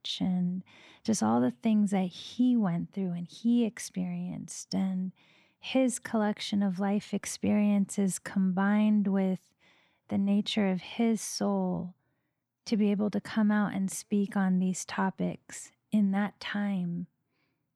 and just all the things that he went through and he experienced and his collection of life experiences combined with the nature of his soul to be able to come out and speak on these topics in that time.